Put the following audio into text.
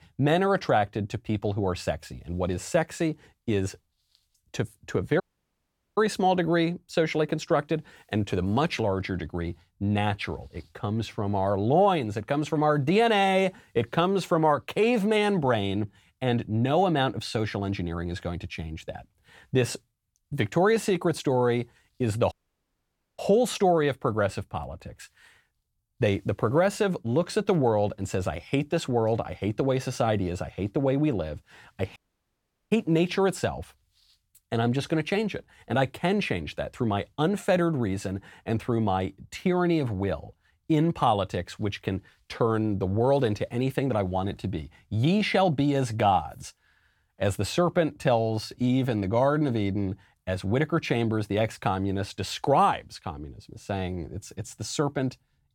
Men are attracted to people who are sexy. And what is sexy is, to, to a very small degree, socially constructed, and to the much larger degree, natural. It comes from our loins, it comes from our DNA, it comes from our caveman brain, and no amount of social engineering is going to change that. This Victoria's Secret story. Is the whole story of progressive politics. They, the progressive looks at the world and says, I hate this world, I hate the way society is, I hate the way we live, I hate nature itself, and I'm just gonna change it. And I can change that through my unfettered reason and through my tyranny of will in politics, which can turn the world into anything that I want it to be. Ye shall be as gods, as the serpent tells Eve in the Garden of Eden. As Whitaker Chambers, the ex communist, describes communism, saying, it's, it's the serpent